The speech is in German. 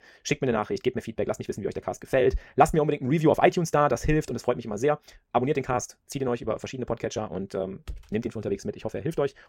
schickt mir eine Nachricht, gebt mir Feedback, lasst mich wissen, wie euch der Cast gefällt. Lasst mir unbedingt ein Review auf iTunes da, das hilft und es freut mich immer sehr. Abonniert den Cast, zieht ihn euch über verschiedene Podcatcher und ähm, nehmt ihn für unterwegs mit. Ich hoffe, er hilft euch